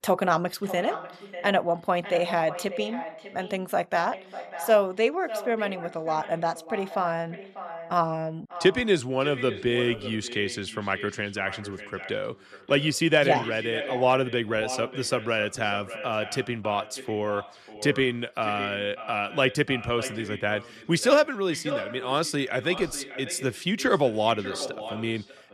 tokenomics within it. And at one point, they had tipping and things like that so they were experimenting with a lot and that's pretty fun. Um, tipping is one of the big use cases for microtransactions with crypto like you see that yeah. in reddit a lot of the big reddit sub- the subreddits have uh tipping bots for tipping uh uh like tipping posts and things like that we still haven't really seen that i mean honestly i think it's it's the future of a lot of this stuff i mean